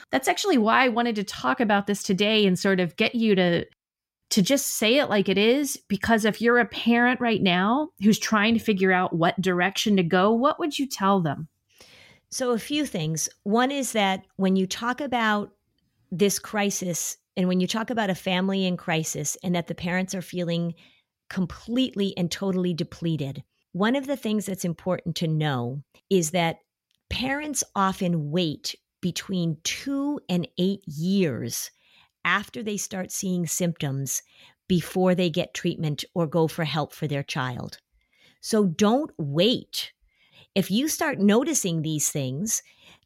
that's actually why i wanted to talk about this today and sort of get you to to just say it like it is because if you're a parent right now who's trying to figure out what direction to go what would you tell them so a few things one is that when you talk about this crisis and when you talk about a family in crisis and that the parents are feeling completely and totally depleted one of the things that's important to know is that Parents often wait between two and eight years after they start seeing symptoms before they get treatment or go for help for their child. So don't wait. If you start noticing these things,